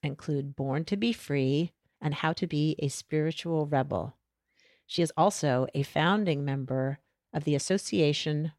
include born to be free and how to be a spiritual rebel she is also a founding member of the Association